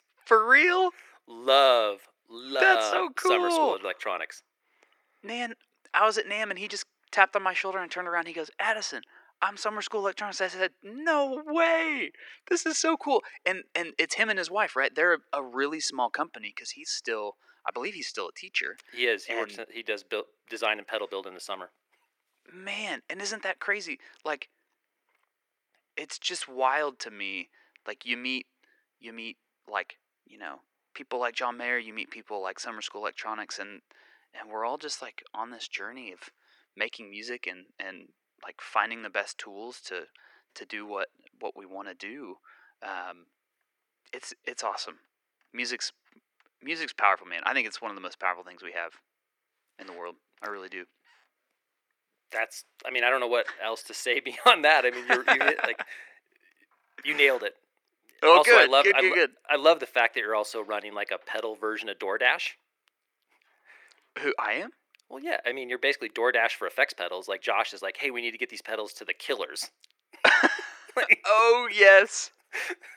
for real. Love. Love that's so cool. summer school electronics man i was at nam and he just tapped on my shoulder and turned around and he goes addison i'm summer school electronics i said no way this is so cool and and it's him and his wife right they're a, a really small company because he's still i believe he's still a teacher he is he and, works in, he does build design and pedal build in the summer man and isn't that crazy like it's just wild to me like you meet you meet like you know People like John Mayer. You meet people like Summer School Electronics, and and we're all just like on this journey of making music and, and like finding the best tools to to do what what we want to do. Um, it's it's awesome. Music's music's powerful, man. I think it's one of the most powerful things we have in the world. I really do. That's. I mean, I don't know what else to say beyond that. I mean, you're, you're, like you nailed it. Oh, also, good. I love. Good, good, I, lo- good. I love the fact that you're also running like a pedal version of DoorDash. Who I am? Well, yeah. I mean, you're basically DoorDash for effects pedals. Like Josh is like, "Hey, we need to get these pedals to the killers." oh yes,